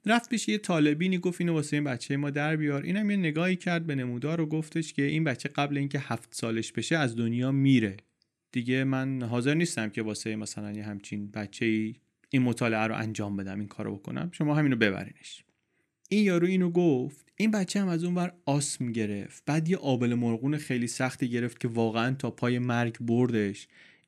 رفت پیش یه طالبینی گفت اینو واسه این بچه ما در بیار اینم یه نگاهی کرد به نمودار و گفتش که این بچه قبل اینکه هفت سالش بشه از دنیا میره دیگه من حاضر نیستم که واسه مثلا یه همچین بچه ای این مطالعه رو انجام بدم این کارو بکنم شما همینو ببرینش این یارو اینو گفت این بچه هم از اونور آسم گرفت بعد یه آبل مرغون خیلی سختی گرفت که واقعا تا پای مرگ بردش